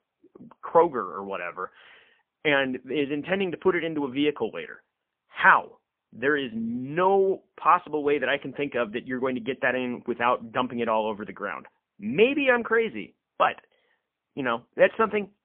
Kroger or whatever, and is intending to put it into a vehicle later. How? There is no possible way that I can think of that you're going to get that in without dumping it all over the ground. Maybe I'm crazy, but, you know, that's something